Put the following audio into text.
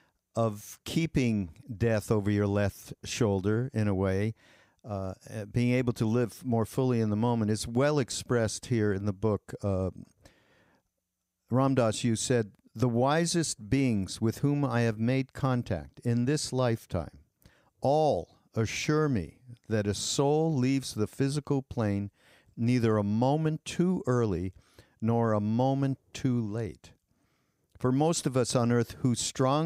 of keeping death over your left shoulder, in a way, uh, being able to live more fully in the moment, is well expressed here in the book. Uh, Ramdas, you said, The wisest beings with whom I have made contact in this lifetime all assure me that a soul leaves the physical plane. Neither a moment too early nor a moment too late. For most of us on earth who